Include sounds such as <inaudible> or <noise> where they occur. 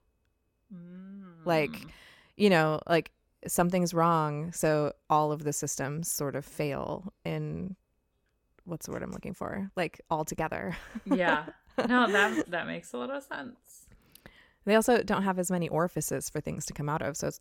like you know like something's wrong so all of the systems sort of fail in what's the word i'm looking for like all together <laughs> yeah no that, that makes a lot of sense they also don't have as many orifices for things to come out of, so